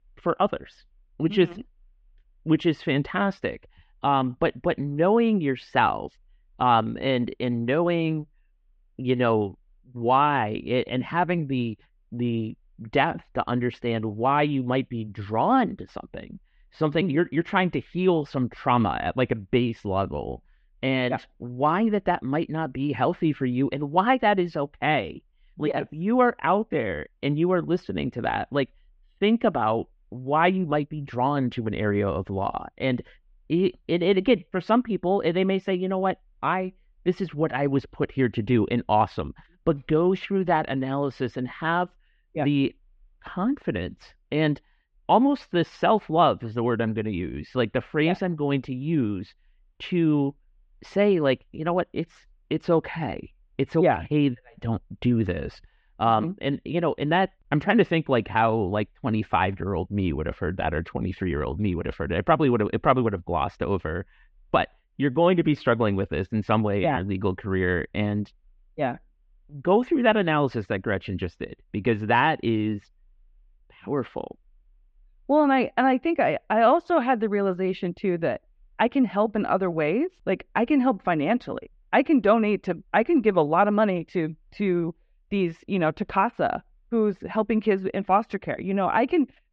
for others, which mm-hmm. is, which is fantastic. Um, but but knowing yourself, um, and and knowing, you know, why it, and having the the depth to understand why you might be drawn to something. Something you're you're trying to heal some trauma at like a base level, and yeah. why that that might not be healthy for you, and why that is okay. Like yeah. if you are out there and you are listening to that, like think about why you might be drawn to an area of law, and it, it, it, again for some people, they may say, you know what, I this is what I was put here to do, and awesome. But go through that analysis and have yeah. the confidence and. Almost the self-love is the word I'm gonna use, like the phrase yeah. I'm going to use to say, like, you know what, it's it's okay. It's okay yeah. that I don't do this. Um, mm-hmm. and you know, in that I'm trying to think like how like 25 year old me would have heard that or 23 year old me would have heard it. It probably would have it probably would have glossed over, but you're going to be struggling with this in some way yeah. in your legal career. And yeah, go through that analysis that Gretchen just did, because that is powerful. Well, and I, and I think I, I also had the realization too, that I can help in other ways. Like I can help financially. I can donate to, I can give a lot of money to, to these, you know, to CASA who's helping kids in foster care. You know, I can,